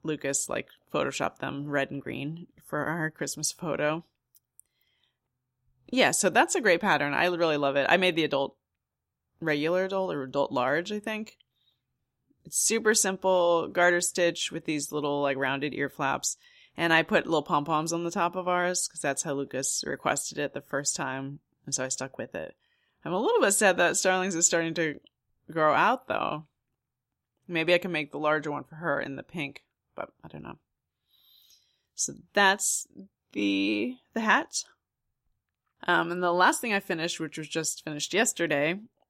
Lucas like photoshopped them red and green for our Christmas photo. Yeah, so that's a great pattern. I really love it. I made the adult regular adult or adult large, I think. It's super simple garter stitch with these little like rounded ear flaps. And I put little pom poms on the top of ours, because that's how Lucas requested it the first time. And so I stuck with it. I'm a little bit sad that Starlings is starting to grow out though. Maybe I can make the larger one for her in the pink, but I don't know. So that's the the hat. Um, and the last thing i finished which was just finished yesterday